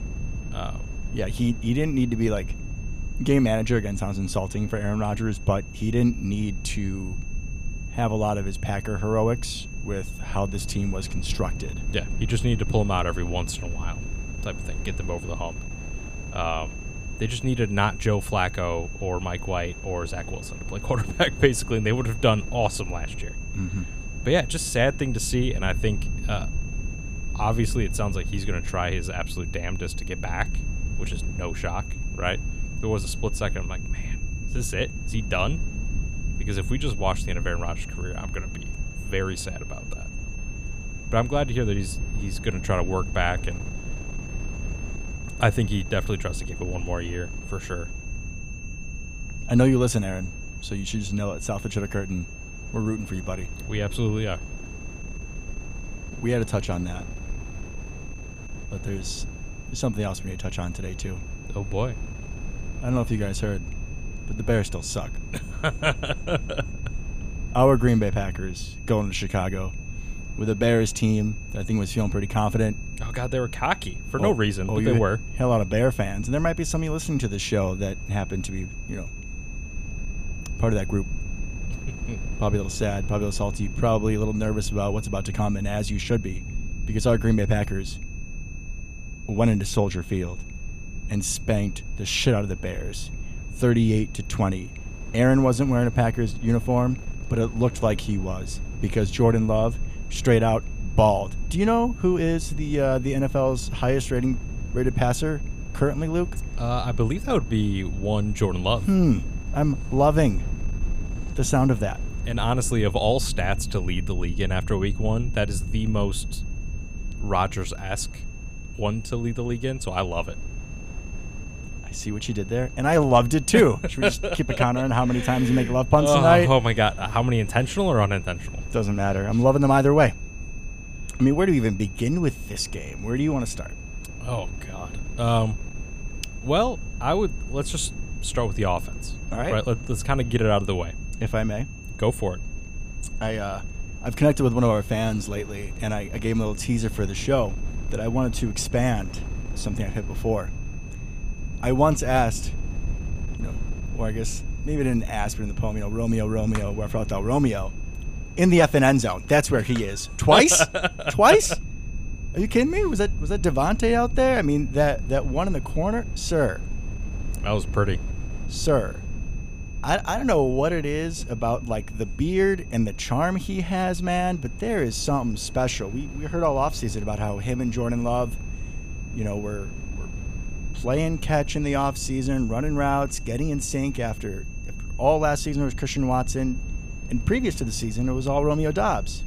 Um, yeah, he he didn't need to be like game manager again. Sounds insulting for Aaron Rodgers, but he didn't need to. Have a lot of his Packer heroics with how this team was constructed. Yeah, he just needed to pull them out every once in a while, type of thing, get them over the hump. Um, they just needed not Joe Flacco or Mike White or Zach Wilson to play quarterback, basically, and they would have done awesome last year. Mm-hmm. But yeah, just sad thing to see. And I think uh, obviously, it sounds like he's going to try his absolute damnedest to get back, which is no shock, right? There was a split second I'm like, man, is this it? Is he done? because if we just watch the end of aaron rodgers' career i'm going to be very sad about that but i'm glad to hear that he's he's going to try to work back and i think he definitely tries to give it one more year for sure i know you listen aaron so you should just know it's south of cheddar curtain we're rooting for you buddy we absolutely are we had a to touch on that but there's, there's something else we need to touch on today too oh boy i don't know if you guys heard but the Bears still suck. our Green Bay Packers going to Chicago with a Bears team that I think was feeling pretty confident. Oh, God, they were cocky for well, no reason. Oh but they were. Hell out of Bear fans. And there might be some of you listening to this show that happened to be, you know, part of that group. probably a little sad, probably a little salty, probably a little nervous about what's about to come, and as you should be, because our Green Bay Packers went into Soldier Field and spanked the shit out of the Bears. 38 to 20. Aaron wasn't wearing a Packers uniform, but it looked like he was because Jordan Love straight out bald. Do you know who is the uh, the NFL's highest rating rated passer currently, Luke? Uh, I believe that would be one Jordan Love. Hmm. I'm loving the sound of that. And honestly, of all stats to lead the league in after week one, that is the most Rodgers esque one to lead the league in. So I love it. I see what she did there. And I loved it too. Should we just keep a counter on how many times you make love puns oh, tonight? Oh my god. Uh, how many intentional or unintentional? Doesn't matter. I'm loving them either way. I mean, where do we even begin with this game? Where do you want to start? Oh God. Um, well, I would let's just start with the offense. All right. right? Let, let's kind of get it out of the way. If I may. Go for it. I uh I've connected with one of our fans lately and I, I gave him a little teaser for the show that I wanted to expand something I've hit before. I once asked you know or I guess maybe it didn't ask but in the poem you know Romeo Romeo wherefore art thou Romeo in the f and zone that's where he is twice twice Are you kidding me was that was that Devonte out there I mean that that one in the corner sir That was pretty Sir I, I don't know what it is about like the beard and the charm he has man but there is something special We we heard all offseason about how him and Jordan Love you know were were Playing catch in the off season, running routes, getting in sync. After after all, last season was Christian Watson, and previous to the season it was all Romeo Dobbs.